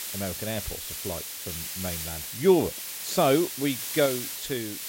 American airports to flights from mainland Europe. So, we go to